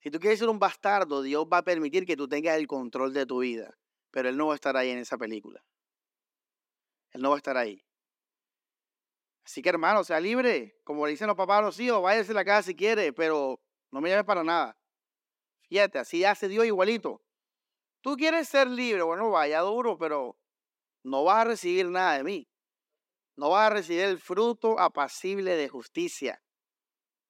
Si tú quieres ser un bastardo, Dios va a permitir que tú tengas el control de tu vida, pero Él no va a estar ahí en esa película. Él no va a estar ahí. Así que hermano, sea libre. Como le dicen los papás a los hijos, váyase a la casa si quiere, pero no me llames para nada. Fíjate, así hace Dios igualito. Tú quieres ser libre, bueno, vaya duro, pero no va a recibir nada de mí. No va a recibir el fruto apacible de justicia.